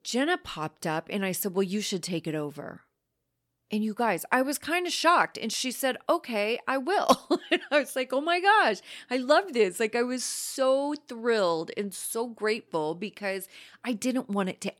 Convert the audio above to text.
Jenna popped up and I said, Well, you should take it over. And you guys, I was kind of shocked. And she said, Okay, I will. And I was like, Oh my gosh, I love this. Like, I was so thrilled and so grateful because I didn't want it to